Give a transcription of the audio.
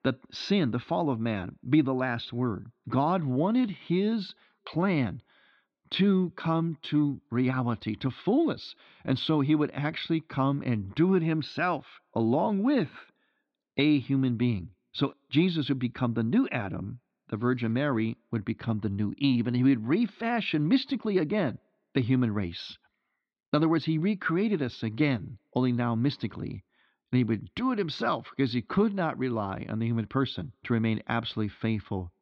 that sin, the fall of man, be the last word. God wanted his plan to come to reality, to fullness. And so he would actually come and do it himself along with a human being. So Jesus would become the new Adam, the Virgin Mary would become the new Eve, and he would refashion mystically again the human race. In other words, he recreated us again, only now mystically. And he would do it himself because he could not rely on the human person to remain absolutely faithful